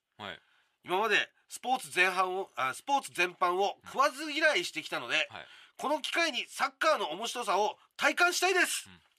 。はい、今までスポーツ全般を,を食わず嫌いしてきたので、うんはい、この機会にサッカーの面白さを体感したいです